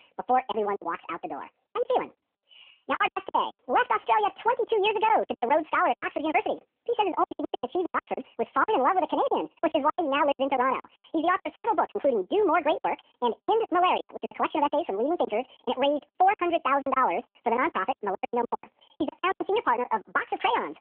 before everyone walks out the door. How you feeling? Now, our guest today left Australia 22 years ago to be a Rhodes Scholar at Oxford University. But he says his only significant achievement at Oxford was falling in love with a Canadian, which is why he now lives in Toronto. He's the author of several books, including Do More Great Work and End Malaria, which is a collection of essays from leading thinkers. And it raised $400,000 for the nonprofit Malaria No More. He's the founder and senior partner of Box of Crayons,